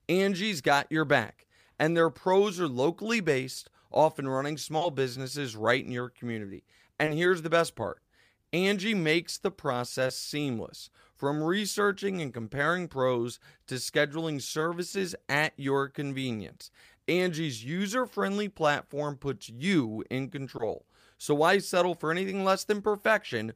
Angie's got your back. And their pros are locally based, often running small businesses right in your community. And here's the best part Angie makes the process seamless. From researching and comparing pros to scheduling services at your convenience, Angie's user friendly platform puts you in control. So, why settle for anything less than perfection